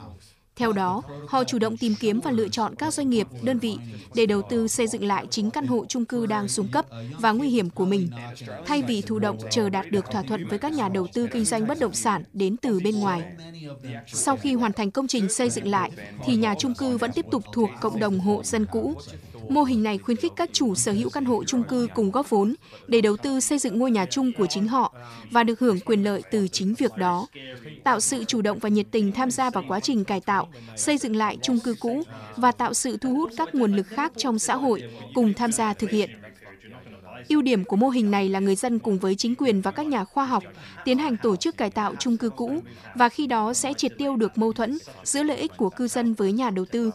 Theo đó, họ chủ động tìm kiếm và lựa chọn các doanh nghiệp, đơn vị để đầu tư xây dựng lại chính căn hộ trung cư đang xuống cấp và nguy hiểm của mình, thay vì thụ động chờ đạt được thỏa thuận với các nhà đầu tư kinh doanh bất động sản đến từ bên ngoài. Sau khi hoàn thành công trình xây dựng lại, thì nhà trung cư vẫn tiếp tục thuộc cộng đồng hộ dân cũ, Mô hình này khuyến khích các chủ sở hữu căn hộ chung cư cùng góp vốn để đầu tư xây dựng ngôi nhà chung của chính họ và được hưởng quyền lợi từ chính việc đó, tạo sự chủ động và nhiệt tình tham gia vào quá trình cải tạo, xây dựng lại chung cư cũ và tạo sự thu hút các nguồn lực khác trong xã hội cùng tham gia thực hiện. Ưu điểm của mô hình này là người dân cùng với chính quyền và các nhà khoa học tiến hành tổ chức cải tạo chung cư cũ và khi đó sẽ triệt tiêu được mâu thuẫn giữa lợi ích của cư dân với nhà đầu tư,